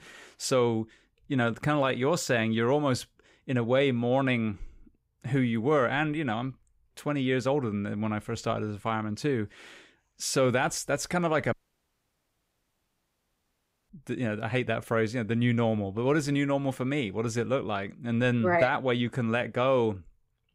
so you know kind of like you're saying you're almost in a way mourning who you were and you know i'm 20 years older than when i first started as a fireman too so that's that's kind of like a the you know i hate that phrase you know the new normal but what is the new normal for me what does it look like and then right. that way you can let go